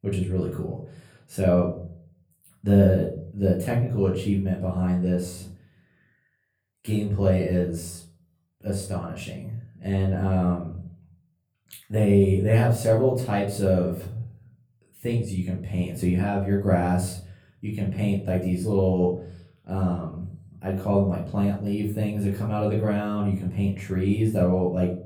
which is really cool so the the technical achievement behind this gameplay is astonishing and um, they they have several types of things you can paint so you have your grass you can paint like these little um, i'd call them like plant leaf things that come out of the ground you can paint trees that will like